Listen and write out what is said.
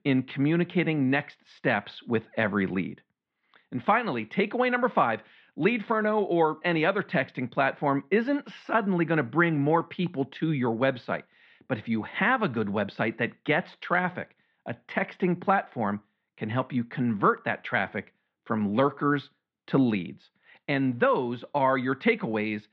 in communicating next steps with every lead. And finally, takeaway number five. LeadFerno or any other texting platform isn't suddenly going to bring more people to your website. But if you have a good website that gets traffic, a texting platform can help you convert that traffic from lurkers to leads. And those are your takeaways